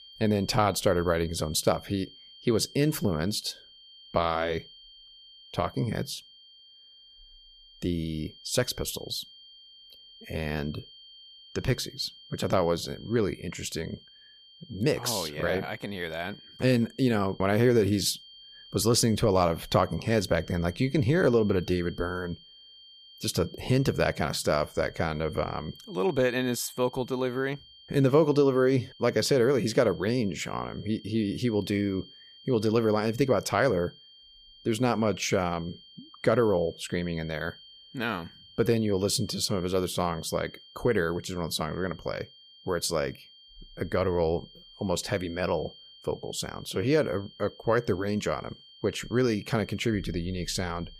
and then todd started writing his own stuff he he was influenced by talking heads the sex pistols and the pixies which i thought was a really interesting mix oh yeah right? i can hear that and you know when i hear that he's was listening to a lot of talking heads back then like you can hear a little bit of david byrne just a hint of that kind of stuff that kind of um a little bit in his vocal delivery in the vocal delivery like i said earlier he's got a range on him he he, he will do he will deliver line. if you think about tyler there's not much um guttural screaming in there no but then you'll listen to some of his other songs like Quitter, which is one of the songs we're going to play, where it's like a guttural, almost heavy metal vocal sound. So he had a, a, quite the range on him, which really kind of contributed to the unique sound